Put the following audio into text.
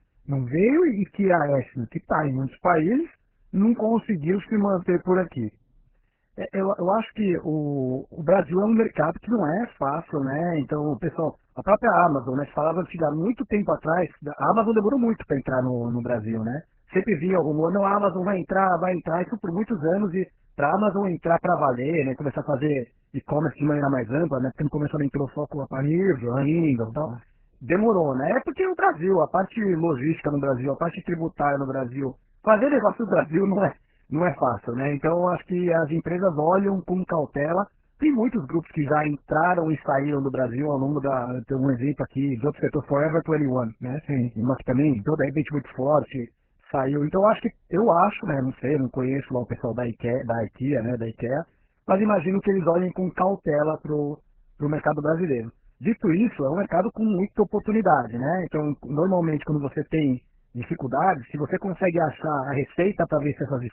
não veio e que a ASNA que está em muitos países não conseguiu se manter por aqui? É, eu, eu acho que o, o Brasil é um mercado que não é fácil, né? Então pessoal, a própria Amazon, né? Se falava antigamente muito tempo atrás, a Amazon demorou muito para entrar no, no Brasil, né? Sempre vinha o rumor, não, a Amazon vai entrar, vai entrar isso por muitos anos e para a Amazon entrar para valer né, e começar a fazer e-commerce de maneira mais ampla, né, porque no começo ela entrou só com a parte de e tal, demorou, né? É porque o Brasil, a parte logística no Brasil, a parte tributária no Brasil, fazer negócio no Brasil não é, não é fácil, né? Então, acho que as empresas olham com cautela. Tem muitos grupos que já entraram e saíram do Brasil ao longo da... Tem um exemplo aqui de outro setor, Forever 21, né? Uma que também entrou, de repente, muito forte saiu. Então eu acho que eu acho, né, não sei, eu não conheço lá o pessoal da IKEA, da IKEA, né, da IKEA, mas imagino que eles olhem com cautela para o mercado brasileiro. Dito isso, é um mercado com muita oportunidade, né? Então, normalmente quando você tem dificuldades, se você consegue achar a receita para vencer essas